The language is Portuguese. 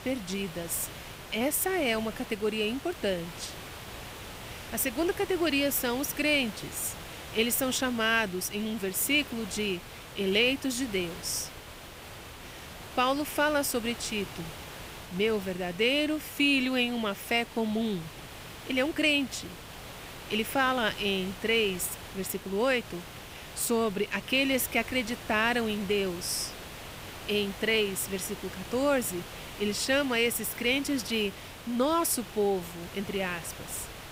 perdidas. Essa é uma categoria importante. A segunda categoria são os crentes. Eles são chamados, em um versículo, de eleitos de Deus. Paulo fala sobre Tito meu verdadeiro filho em uma fé comum ele é um crente ele fala em 3 versículo 8 sobre aqueles que acreditaram em Deus em 3 versículo 14 ele chama esses crentes de nosso povo entre aspas